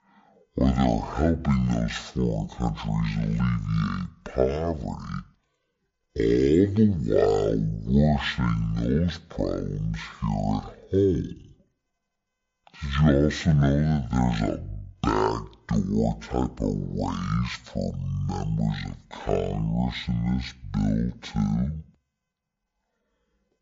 or they're helping those foreign countries alleviate poverty, all the while worsening those problems here at home. Did you also know that there's a backdoor type of raise for members of Congress in this bill, too?